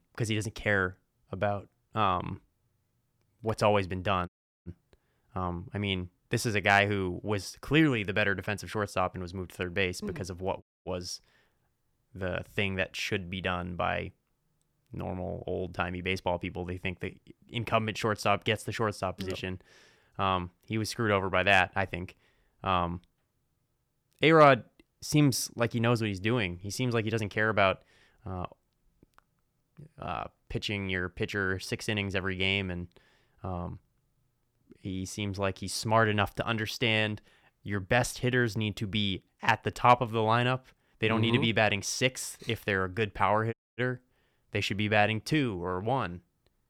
because um, he doesn't care about um what's always been done um, i mean this is a guy who was clearly the better defensive shortstop and was moved to third base mm-hmm. because of what was the thing that should be done by normal old-timey baseball people they think the incumbent shortstop gets the shortstop position yeah. um, he was screwed over by that i think um arod seems like he knows what he's doing he seems like he doesn't care about uh, uh, Pitching your pitcher six innings every game. And um, he seems like he's smart enough to understand your best hitters need to be at the top of the lineup. They don't mm-hmm. need to be batting six if they're a good power hitter. They should be batting two or one.